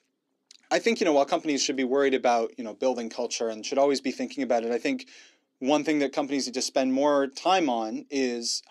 I think you know, while companies should be worried about you know, building culture and should always be thinking about it, I think one thing that companies need to spend more time on is